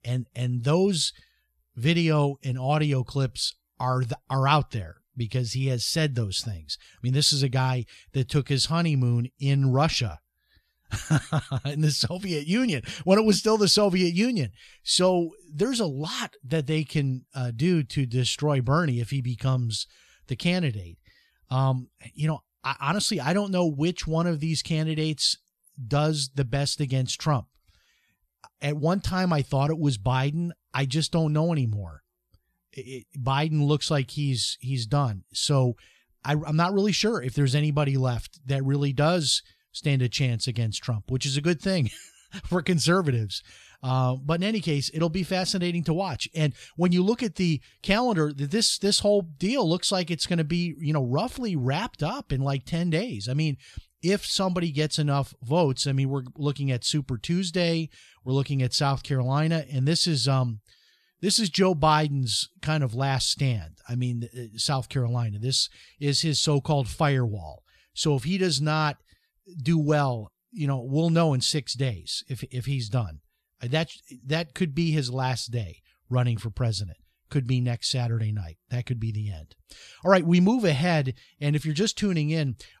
and and those video and audio clips are the, are out there because he has said those things. I mean, this is a guy that took his honeymoon in Russia, in the Soviet Union when it was still the Soviet Union. So there's a lot that they can uh, do to destroy Bernie if he becomes the candidate. Um, you know, I, honestly, I don't know which one of these candidates does the best against Trump at one time i thought it was biden i just don't know anymore it, it, biden looks like he's he's done so I, i'm not really sure if there's anybody left that really does stand a chance against trump which is a good thing for conservatives uh, but in any case it'll be fascinating to watch and when you look at the calendar this this whole deal looks like it's going to be you know roughly wrapped up in like 10 days i mean if somebody gets enough votes i mean we're looking at super tuesday we're looking at south carolina and this is um this is joe biden's kind of last stand i mean south carolina this is his so-called firewall so if he does not do well you know we'll know in 6 days if if he's done that that could be his last day running for president could be next Saturday night. That could be the end. All right, we move ahead. And if you're just tuning in,